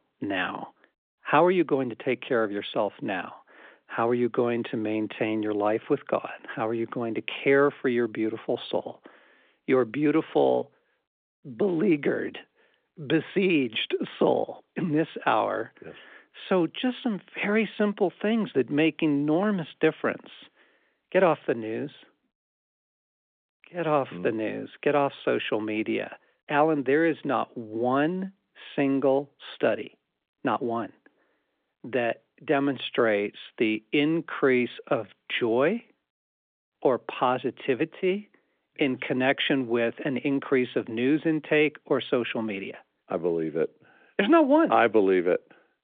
now how are you going to take care of yourself now how are you going to maintain your life with God? How are you going to care for your beautiful soul, your beautiful, beleaguered, besieged soul in this hour? Yes. So, just some very simple things that make enormous difference. Get off the news. Get off mm. the news. Get off social media. Alan, there is not one single study, not one, that demonstrates the increase of joy or positivity yes. in connection with an increase of news intake or social media i believe it there's not one i believe it